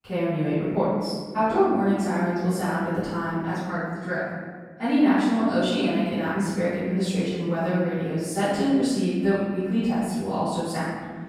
KOMU 8 reports. Outdoor warning sirens will sound at the time as part of the drill. Any National Oceanic and Atmospheric Administration weather radios set to receive the weekly test will also sound.